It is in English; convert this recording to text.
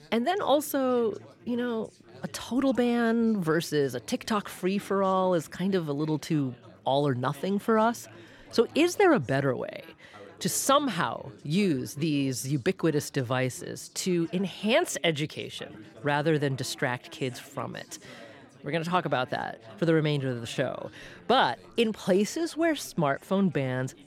And then also, you know, a total ban versus a TikTok free for all is kind of a little too all or nothing for us. So is there a better way to somehow use these ubiquitous devices to enhance education rather than distract kids from it? we're going to talk about that for the remainder of the show. but in places where smartphone bans